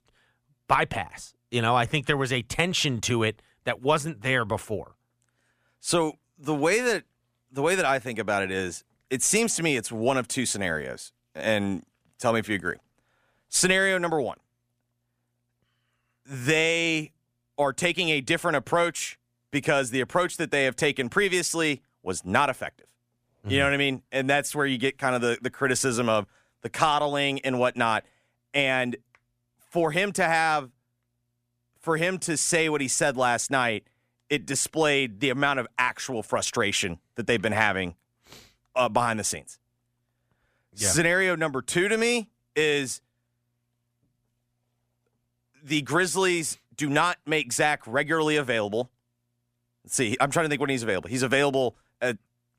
bypass. You know, I think there was a tension to it that wasn't there before. So the way that the way that I think about it is, it seems to me it's one of two scenarios. And tell me if you agree. Scenario number one: they are taking a different approach because the approach that they have taken previously. Was not effective. You mm-hmm. know what I mean? And that's where you get kind of the, the criticism of the coddling and whatnot. And for him to have, for him to say what he said last night, it displayed the amount of actual frustration that they've been having uh, behind the scenes. Yeah. Scenario number two to me is the Grizzlies do not make Zach regularly available. Let's see, I'm trying to think when he's available. He's available at